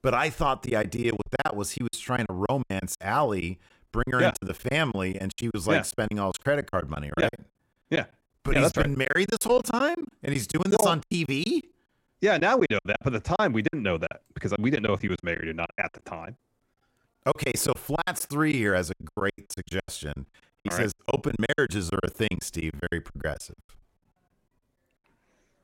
But I thought the idea with that was he was trying to romance Allie, bring her yeah. into the family, and she was like yeah. spending all his credit card money, right? Yeah. yeah. But yeah, he's that's been right. married this whole time, and he's doing this well, on TV? Yeah, now we know that. But at the time, we didn't know that because we didn't know if he was married or not at the time. Okay, so Flats 3 here has a great suggestion. He all says right. open marriages are a thing, Steve, very progressive.